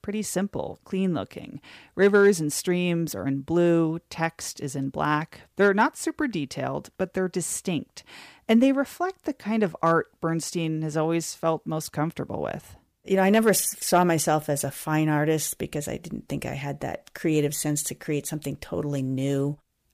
pretty simple, clean looking. Rivers and streams are in blue, text is in black. They're not super detailed, but they're distinct, and they reflect the kind of art Bernstein has always felt most comfortable with. You know, I never saw myself as a fine artist because I didn't think I had that creative sense to create something totally new.